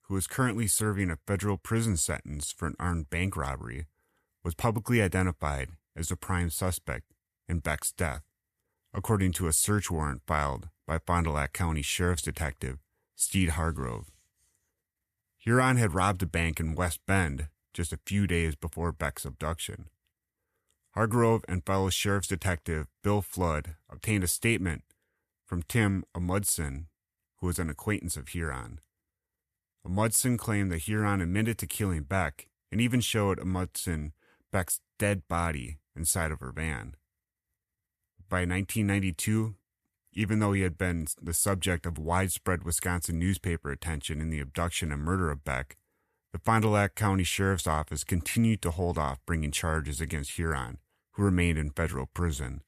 who is currently serving a federal prison sentence for an armed bank robbery, was publicly identified. As the prime suspect in Beck's death, according to a search warrant filed by Fond du Lac County Sheriff's Detective Steed Hargrove. Huron had robbed a bank in West Bend just a few days before Beck's abduction. Hargrove and fellow Sheriff's Detective Bill Flood obtained a statement from Tim Amudson, who was an acquaintance of Huron. Amudson claimed that Huron admitted to killing Beck and even showed Amudson Beck's dead body. Inside of her van. By 1992, even though he had been the subject of widespread Wisconsin newspaper attention in the abduction and murder of Beck, the Fond du Lac County Sheriff's Office continued to hold off bringing charges against Huron, who remained in federal prison.